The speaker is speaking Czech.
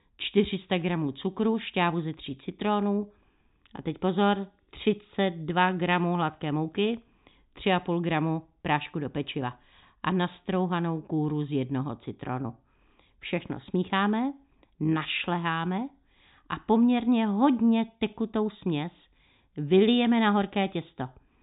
400 g cukru, šťávu ze 3 citronů, a teď pozor: 32 g hladké mouky, 3,5 g prášku do pečiva a nastrouhanou kůru z jednoho citronu. Všechno smícháme, našleháme a poměrně hodně tekutou směs vylijeme na horké těsto